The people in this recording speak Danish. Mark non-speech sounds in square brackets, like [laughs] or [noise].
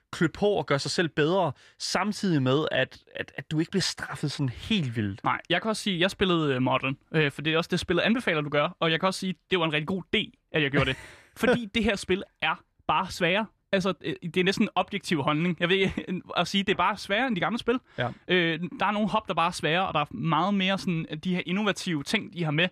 købe på og gøre sig selv bedre, samtidig med, at at, at du ikke bliver straffet sådan helt vildt. Nej, Jeg kan også sige, at jeg spillede Modern, øh, for det er også det spil, anbefaler, du gør. Og jeg kan også sige, at det var en rigtig god idé, at jeg gjorde det. [laughs] fordi det her spil er bare sværere. Altså, det er næsten objektiv holdning. Jeg vil ikke sige, det er bare sværere end de gamle spil. Ja. Øh, der er nogle hop, der bare er bare sværere, og der er meget mere sådan, de her innovative ting, de har med,